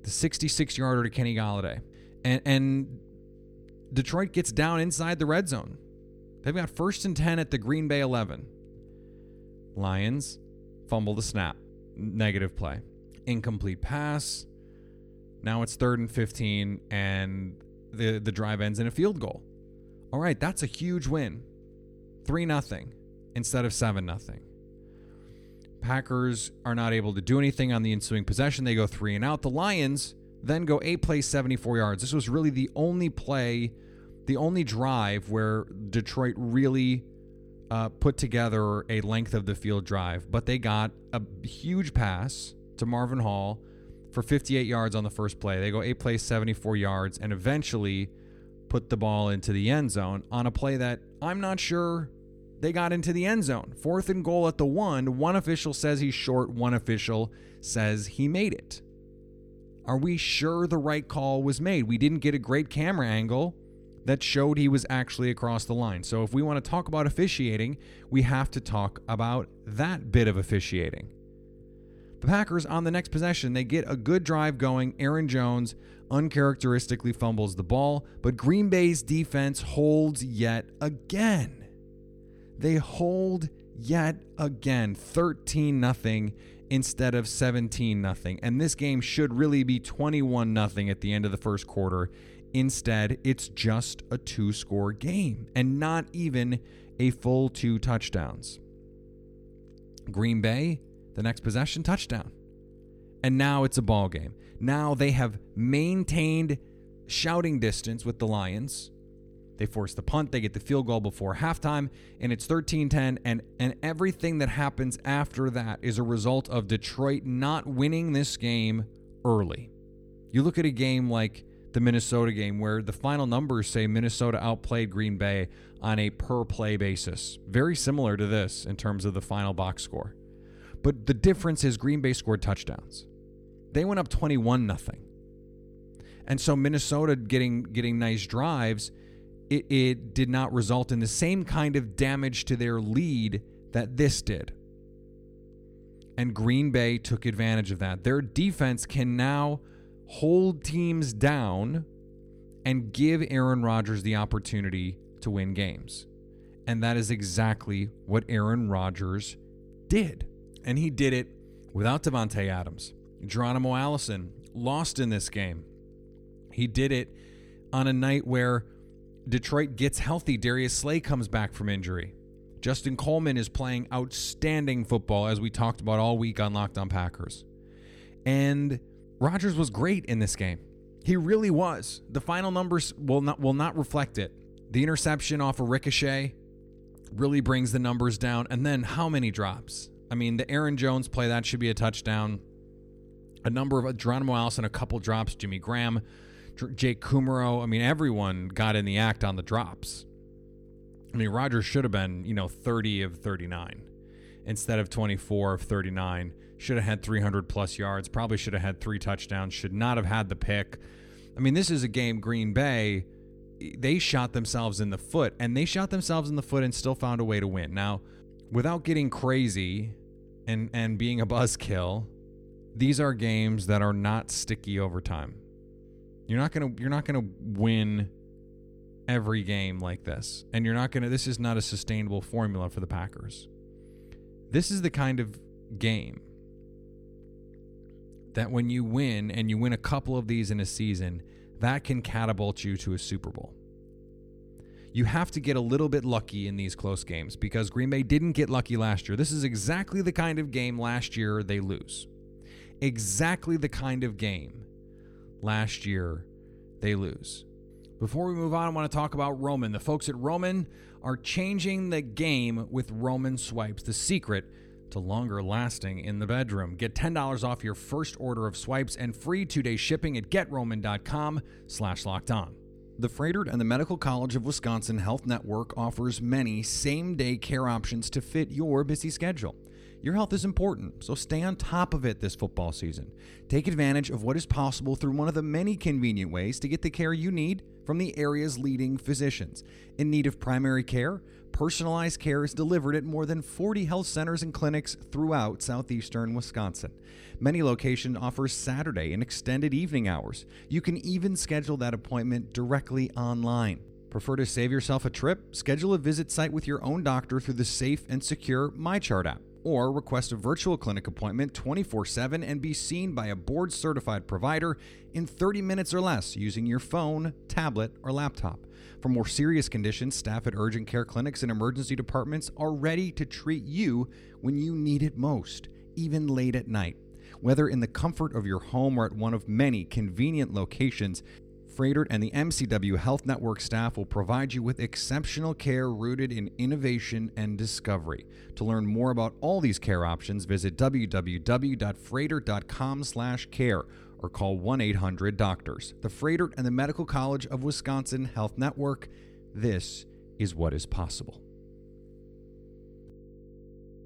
the 66 yarder to Kenny Galladay. And, and Detroit gets down inside the red zone. They've got first and ten at the Green Bay eleven. Lions fumble the snap, negative play, incomplete pass. Now it's third and fifteen, and the the drive ends in a field goal. All right, that's a huge win, three nothing instead of seven nothing. Packers are not able to do anything on the ensuing possession. They go three and out. The Lions then go a plays, seventy four yards. This was really the only play. The only drive where Detroit really uh, put together a length of the field drive, but they got a huge pass to Marvin Hall for 58 yards on the first play. They go eight plays, 74 yards, and eventually put the ball into the end zone on a play that I'm not sure they got into the end zone. Fourth and goal at the one. One official says he's short, one official says he made it. Are we sure the right call was made? We didn't get a great camera angle that showed he was actually across the line. So if we want to talk about officiating, we have to talk about that bit of officiating. The Packers on the next possession, they get a good drive going, Aaron Jones uncharacteristically fumbles the ball, but Green Bay's defense holds yet again. They hold yet again 13 nothing instead of 17 nothing, and this game should really be 21 nothing at the end of the first quarter. Instead, it's just a two score game and not even a full two touchdowns. Green Bay, the next possession, touchdown. And now it's a ball game. Now they have maintained shouting distance with the Lions. They force the punt, they get the field goal before halftime, and it's 13 10. And everything that happens after that is a result of Detroit not winning this game early. You look at a game like the minnesota game where the final numbers say minnesota outplayed green bay on a per-play basis very similar to this in terms of the final box score but the difference is green bay scored touchdowns they went up 21-0 and so minnesota getting, getting nice drives it, it did not result in the same kind of damage to their lead that this did and green bay took advantage of that their defense can now Hold teams down and give Aaron Rodgers the opportunity to win games. And that is exactly what Aaron Rodgers did. And he did it without Devontae Adams. Geronimo Allison lost in this game. He did it on a night where Detroit gets healthy. Darius Slay comes back from injury. Justin Coleman is playing outstanding football, as we talked about all week on Lockdown Packers. And Rodgers was great in this game. He really was. The final numbers will not will not reflect it. The interception off a ricochet really brings the numbers down. And then how many drops? I mean the Aaron Jones play that should be a touchdown. A number of Adronimo Allison, a couple drops. Jimmy Graham, Jake Kumaro. I mean everyone got in the act on the drops. I mean Rogers should have been you know thirty of thirty nine instead of twenty four of thirty nine should have had three hundred plus yards, probably should have had three touchdowns, should not have had the pick. I mean, this is a game Green Bay, they shot themselves in the foot, and they shot themselves in the foot and still found a way to win. Now, without getting crazy and, and being a buzzkill, these are games that are not sticky over time. You're not gonna, you're not gonna win every game like this. And you're not going this is not a sustainable formula for the Packers. This is the kind of game that when you win and you win a couple of these in a season that can catapult you to a super bowl you have to get a little bit lucky in these close games because green bay didn't get lucky last year this is exactly the kind of game last year they lose exactly the kind of game last year they lose. before we move on i want to talk about roman the folks at roman are changing the game with roman swipes the secret longer lasting in the bedroom. Get $10 off your first order of swipes and free two-day shipping at getroman.com slash locked on. The Freighter and the Medical College of Wisconsin Health Network offers many same-day care options to fit your busy schedule. Your health is important, so stay on top of it this football season. Take advantage of what is possible through one of the many convenient ways to get the care you need from the area's leading physicians. In need of primary care? Personalized care is delivered at more than 40 health centers and clinics throughout southeastern Wisconsin. Many locations offer Saturday and extended evening hours. You can even schedule that appointment directly online. Prefer to save yourself a trip? Schedule a visit site with your own doctor through the safe and secure MyChart app. Or request a virtual clinic appointment 24 7 and be seen by a board certified provider in 30 minutes or less using your phone, tablet, or laptop. For more serious conditions, staff at urgent care clinics and emergency departments are ready to treat you when you need it most, even late at night. Whether in the comfort of your home or at one of many convenient locations, Fredert and the MCW Health Network staff will provide you with exceptional care rooted in innovation and discovery. To learn more about all these care options, visit slash care or call 1 800 Doctors. The Fredert and the Medical College of Wisconsin Health Network. This is what is possible.